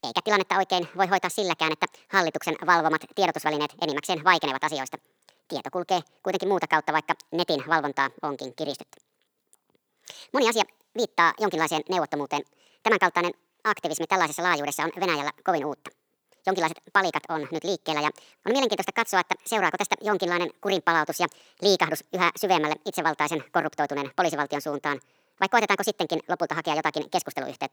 Eikä tilannetta oikein voi hoitaa silläkään, että hallituksen valvomat tiedotusvälineet enimmäkseen vaikenevat asioista. Tieto kulkee kuitenkin muuta kautta, vaikka netin valvontaa onkin kiristetty. Moni asia viittaa jonkinlaiseen neuvottomuuteen. Tämänkaltainen aktivismi tällaisessa laajuudessa on Venäjällä kovin uutta. Jonkinlaiset palikat on nyt liikkeellä ja on mielenkiintoista katsoa, että seuraako tästä jonkinlainen kurinpalautus ja Liikahdus yhä syvemmälle itsevaltaisen, korruptoituneen poliisivaltion suuntaan, vai koetetaanko sittenkin lopulta hakea jotakin